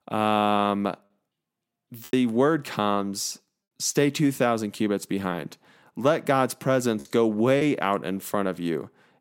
Um, the word comes stay 2,000 cubits behind, let God's presence go way out in front of you.